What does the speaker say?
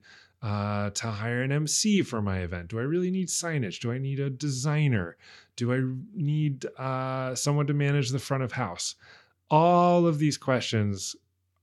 uh, to hire an MC for my event? Do I really need signage? Do I need a designer? Do I need uh, someone to manage the front of house? All of these questions.